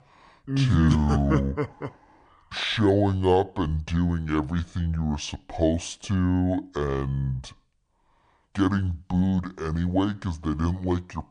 to showing up and doing everything you were supposed to and getting booed anyway because they didn't like your